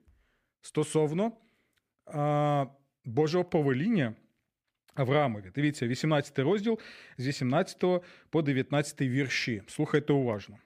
стосовно а, Божого повеління Авраамові. Дивіться, 18 розділ з 18 по 19 вірші. Слухайте уважно.